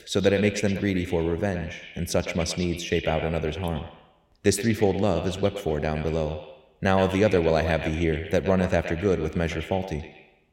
so that it makes them greedy for revenge, and such must needs shape out another's harm. This threefold love is wept for down below now of the other will i have thee here that runneth after good with measure faulty